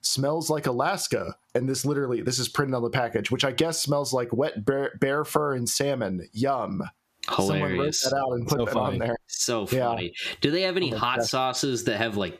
Smells like Alaska, and this literally this is printed on the package, which I guess smells like wet bear, bear fur and salmon. Yum. Hilarious. Someone that out and put so funny. On there. so funny yeah. do they have any oh, hot that's... sauces that have like